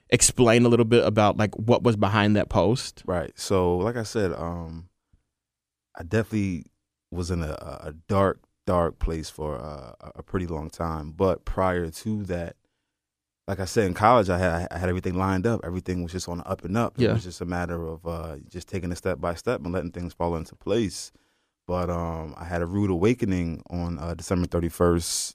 explain a little bit about like what was behind that post right so like i said um I definitely was in a, a dark, dark place for a, a pretty long time. But prior to that, like I said, in college, I had, I had everything lined up. Everything was just on the up and up. Yeah. It was just a matter of uh, just taking it step by step and letting things fall into place. But um, I had a rude awakening on uh, December 31st,